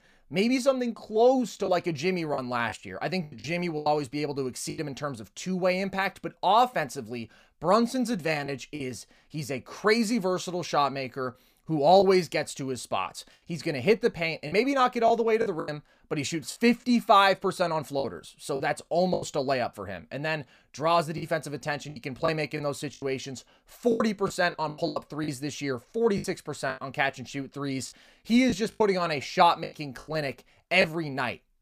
maybe something close to like a Jimmy run last year. I think that Jimmy will always be able to exceed him in terms of two way impact, but offensively, Brunson's advantage is he's a crazy versatile shot maker who always gets to his spots. He's gonna hit the paint and maybe not get all the way to the rim but he shoots 55% on floaters. So that's almost a layup for him. And then draws the defensive attention, he can playmake in those situations. 40% on pull-up threes this year, 46% on catch and shoot threes. He is just putting on a shot-making clinic every night.